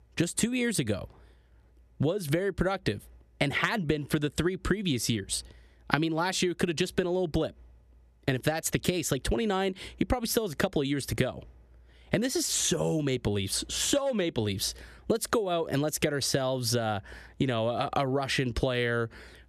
just two years ago. Was very productive, and had been for the three previous years. I mean, last year could have just been a little blip. And if that's the case, like twenty nine, he probably still has a couple of years to go. And this is so Maple Leafs, so Maple Leafs. Let's go out and let's get ourselves, uh, you know, a, a Russian player